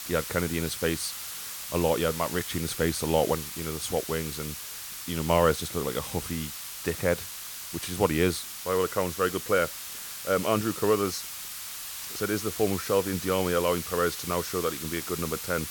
he had Kennedy in his face a lot, you had Matt Ritchie in his face a lot when, you know, the swap wings and you know, Marez just looked like a huffy dickhead, which is what he is, by all accounts, very good player. Um, Andrew Carruthers said is the form of Shelby and Army allowing Perez to now show that he can be a good number ten.